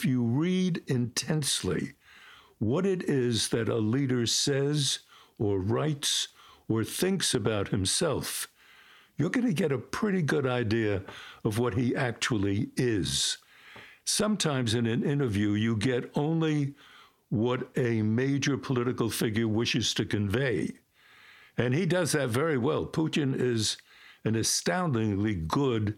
you read intensely what it is that a leader says or writes or thinks about himself, you're going to get a pretty good idea of what he actually is. Sometimes in an interview, you get only what a major political figure wishes to convey. And he does that very well. Putin is an astoundingly good